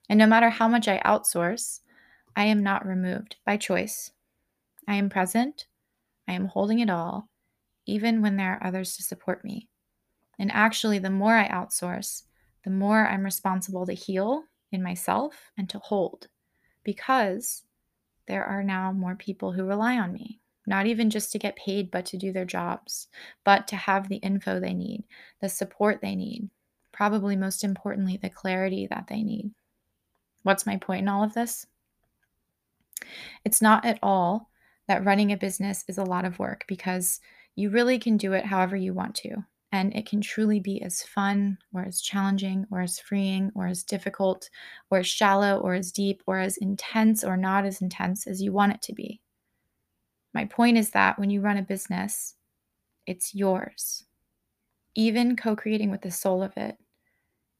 And no matter how much I outsource, I am not removed by choice. I am present. I am holding it all, even when there are others to support me. And actually, the more I outsource, the more I'm responsible to heal in myself and to hold because there are now more people who rely on me, not even just to get paid, but to do their jobs, but to have the info they need, the support they need, probably most importantly, the clarity that they need. What's my point in all of this? It's not at all that running a business is a lot of work because you really can do it however you want to. And it can truly be as fun or as challenging or as freeing or as difficult or as shallow or as deep or as intense or not as intense as you want it to be. My point is that when you run a business, it's yours. Even co creating with the soul of it,